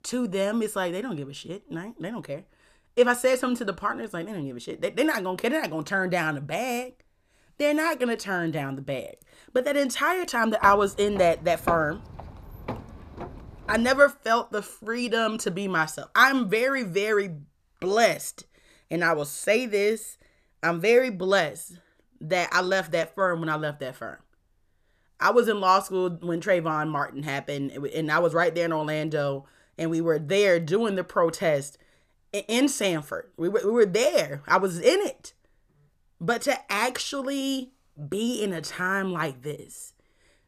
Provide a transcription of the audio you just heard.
to them, it's like, they don't give a shit. Right? They don't care. If I said something to the partners, like they don't give a shit. They're not going to care. They're not going to turn down the bag. They're not going to turn down the bag. But that entire time that I was in that, that firm, I never felt the freedom to be myself. I'm very, very blessed. And I will say this. I'm very blessed that I left that firm when I left that firm. I was in law school when Trayvon Martin happened, and I was right there in Orlando, and we were there doing the protest in Sanford. We were, we were there, I was in it. But to actually be in a time like this,